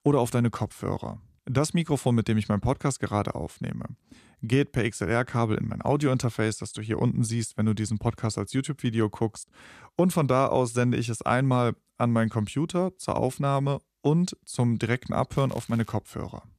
oder auf deine Kopfhörer. Das Mikrofon, mit dem ich meinen Podcast gerade aufnehme, geht per XLR-Kabel in mein Audio-Interface, das du hier unten siehst, wenn du diesen Podcast als YouTube-Video guckst. Und von da aus sende ich es einmal an meinen Computer zur Aufnahme und zum direkten Abhören auf meine Kopfhörer.